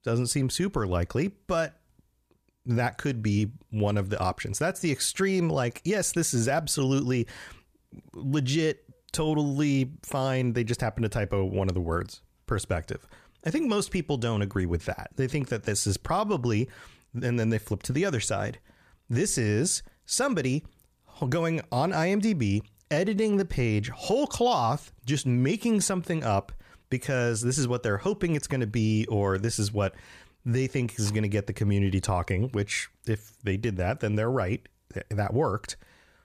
Doesn't seem super likely, but that could be one of the options. That's the extreme, like, yes, this is absolutely legit, totally fine. They just happen to typo one of the words, perspective. I think most people don't agree with that. They think that this is probably, and then they flip to the other side. This is somebody going on IMDb, editing the page, whole cloth, just making something up because this is what they're hoping it's going to be, or this is what they think is going to get the community talking, which if they did that, then they're right. That worked.